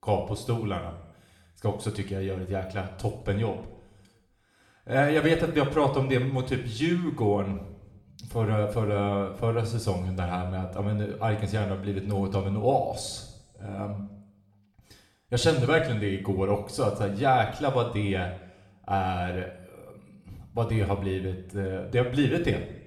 kapostolarna stolarna ska också tycka jag gör ett jäkla toppenjobb. Eh, jag vet att vi har pratat om det mot typ Djurgården förra, förra, förra säsongen, det här med att ja, men Arkens Hjärna har blivit något av en oas. Eh, jag kände verkligen det igår också, att så här, jäkla vad, det, är, vad det, har blivit, eh, det har blivit det,